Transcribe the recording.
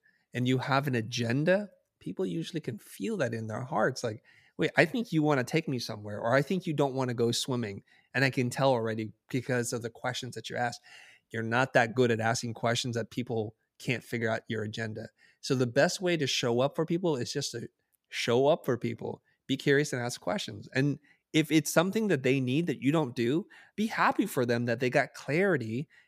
and you have an agenda, people usually can feel that in their hearts like, wait, I think you want to take me somewhere, or I think you don't want to go swimming and i can tell already because of the questions that you asked you're not that good at asking questions that people can't figure out your agenda so the best way to show up for people is just to show up for people be curious and ask questions and if it's something that they need that you don't do be happy for them that they got clarity